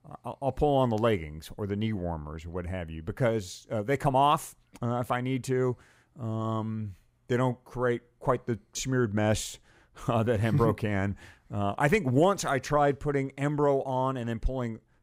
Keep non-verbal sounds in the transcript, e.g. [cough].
I'll, I'll pull on the leggings or the knee warmers or what have you because uh, they come off uh, if I need to. Um, they don't create quite the smeared mess uh, that Embro can. [laughs] uh, I think once I tried putting Embro on and then pulling